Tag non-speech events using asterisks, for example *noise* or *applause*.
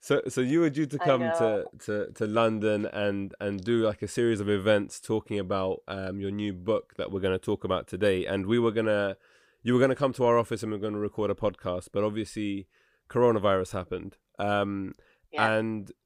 yes. *laughs* so so so you were due to come to to to london and and do like a series of events talking about um your new book that we're going to talk about today and we were going to you were going to come to our office and we we're going to record a podcast but obviously coronavirus happened um yeah. and